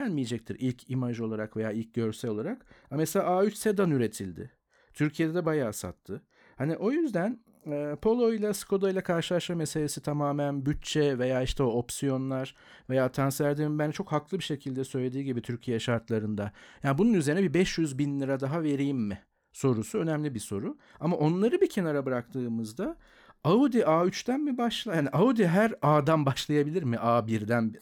ilk imaj olarak veya ilk görsel olarak ama mesela A3 sedan üretildi Türkiye'de de bayağı sattı hani o yüzden Polo ile Skoda ile karşılaşma meselesi tamamen bütçe veya işte o opsiyonlar veya transferden ben çok haklı bir şekilde söylediği gibi Türkiye şartlarında. Yani bunun üzerine bir 500 bin lira daha vereyim mi sorusu önemli bir soru. Ama onları bir kenara bıraktığımızda. Audi A3'ten mi başla? Yani Audi her A'dan başlayabilir mi? A1'den